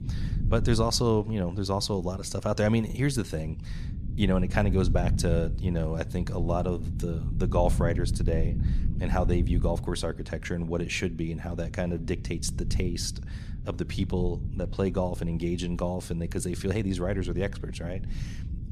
but there's also, you know, there's also a lot of stuff out there. I mean, here's the thing, you know, and it kind of goes back to, you know, I think, a lot of the the golf writers today and how they view golf course architecture and what it should be, and how that kind of dictates the taste. Of the people that play golf and engage in golf, and they because they feel, hey, these writers are the experts, right?